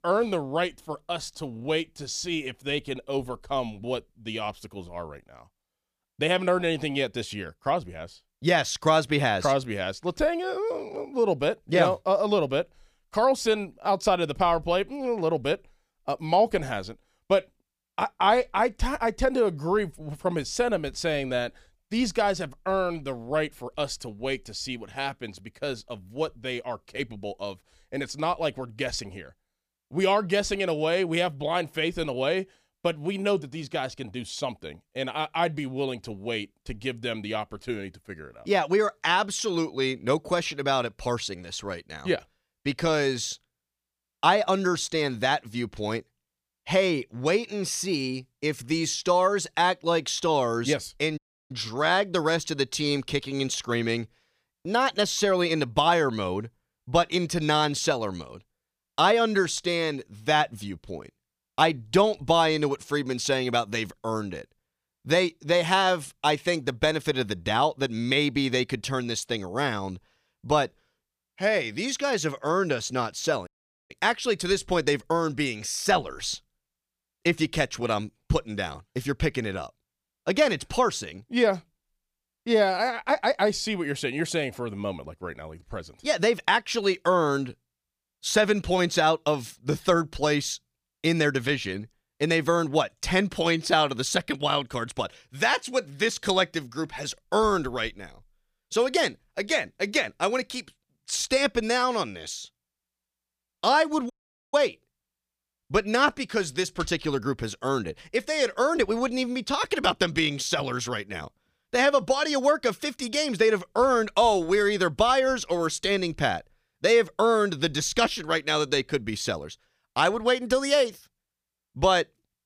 earned the right for us to wait to see if they can overcome what the obstacles are right now. They haven't earned anything yet this year, Crosby has. Yes, Crosby has. Crosby has. Latang a uh, little bit. You yeah, know, a, a little bit. Carlson outside of the power play a little bit. Uh, Malkin hasn't. But I I I, t- I tend to agree f- from his sentiment saying that these guys have earned the right for us to wait to see what happens because of what they are capable of, and it's not like we're guessing here. We are guessing in a way. We have blind faith in a way. But we know that these guys can do something, and I- I'd be willing to wait to give them the opportunity to figure it out. Yeah, we are absolutely, no question about it, parsing this right now. Yeah. Because I understand that viewpoint. Hey, wait and see if these stars act like stars yes. and drag the rest of the team kicking and screaming, not necessarily into buyer mode, but into non seller mode. I understand that viewpoint. I don't buy into what Friedman's saying about they've earned it. They they have, I think, the benefit of the doubt that maybe they could turn this thing around. But hey, these guys have earned us not selling. Actually, to this point, they've earned being sellers. If you catch what I'm putting down, if you're picking it up, again, it's parsing. Yeah, yeah, I I, I see what you're saying. You're saying for the moment, like right now, like the present. Yeah, they've actually earned seven points out of the third place. In their division, and they've earned what 10 points out of the second wild card spot. That's what this collective group has earned right now. So, again, again, again, I want to keep stamping down on this. I would wait, but not because this particular group has earned it. If they had earned it, we wouldn't even be talking about them being sellers right now. They have a body of work of 50 games, they'd have earned. Oh, we're either buyers or we're standing pat. They have earned the discussion right now that they could be sellers. I would wait until the eighth. But